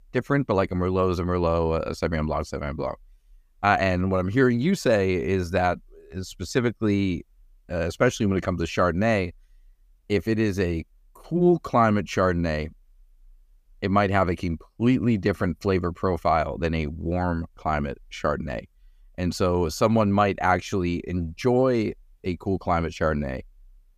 different, but like a Merlot is a Merlot, a Sauvignon Blanc, Sauvignon Blanc. Uh, and what I'm hearing you say is that specifically, uh, especially when it comes to Chardonnay, if it is a cool climate Chardonnay, it might have a completely different flavor profile than a warm climate Chardonnay. And so someone might actually enjoy a cool climate Chardonnay